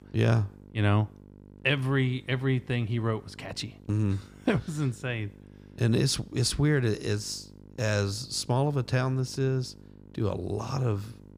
Yeah, you know, every everything he wrote was catchy. Mm-hmm. it was insane. And it's it's weird. It is as small of a town this is, do a lot of